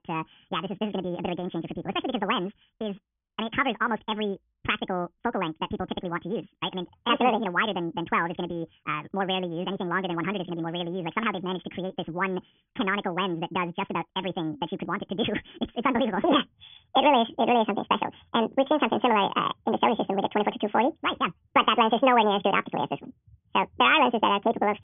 uh, yeah this is this is going to be a bit of a game changer for people especially because the lens is i mean it covers almost every practical focal length that people typically want to use, right? I mean, anything Absolutely. you know wider than than 12 is going to be uh more rarely used. Anything longer than 100 is going to be more rarely used. Like somehow they've managed to create this one canonical lens that does just about everything that you could want it to do. It's it's unbelievable. Yeah. It really is it really is something special. And we've seen something similar uh in the Sony system with the 24 to 240. Right, yeah. But that lens is nowhere near as good optically as this one. So there are lenses that are capable of